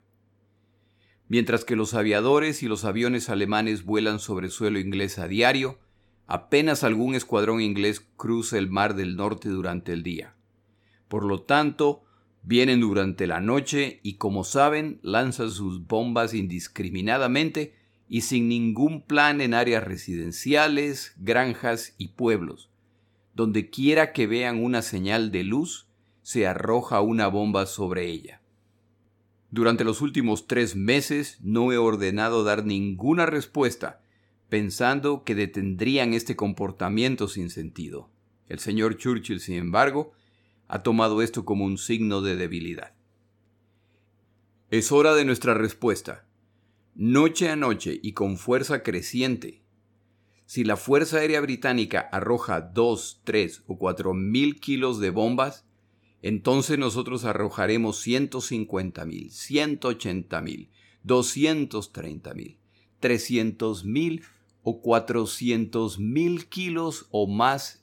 Mientras que los aviadores y los aviones alemanes vuelan sobre suelo inglés a diario, apenas algún escuadrón inglés cruza el mar del norte durante el día. por lo tanto vienen durante la noche y como saben lanzan sus bombas indiscriminadamente y sin ningún plan en áreas residenciales, granjas y pueblos dondequiera que vean una señal de luz se arroja una bomba sobre ella. durante los últimos tres meses no he ordenado dar ninguna respuesta pensando que detendrían este comportamiento sin sentido. El señor Churchill, sin embargo, ha tomado esto como un signo de debilidad. Es hora de nuestra respuesta. Noche a noche y con fuerza creciente, si la Fuerza Aérea Británica arroja 2, 3 o cuatro mil kilos de bombas, entonces nosotros arrojaremos 150 mil, 180 mil, 230 mil, 300 mil o 400 mil kilos o más